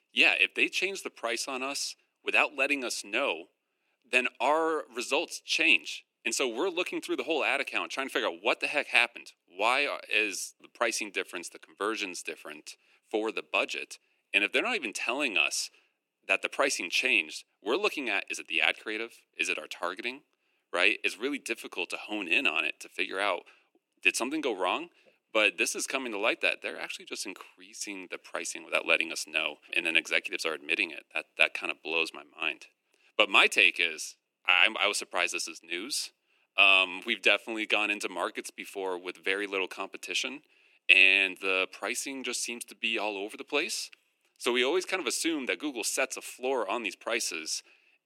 Yeah, if they change the price on us without letting us know, then our results change. And so we're looking through the whole ad account trying to figure out what the heck happened. Why is the pricing difference? The conversions different for the budget? And if they're not even telling us that the pricing changed, we're looking at is it the ad creative? Is it our targeting? Right? It's really difficult to hone in on it to figure out did something go wrong? But this is coming to light that they're actually just increasing the pricing without letting us know. And then executives are admitting it. That, that kind of blows my mind. But my take is I, I was surprised this is news. Um, we've definitely gone into markets before with very little competition, and the pricing just seems to be all over the place so we always kind of assume that google sets a floor on these prices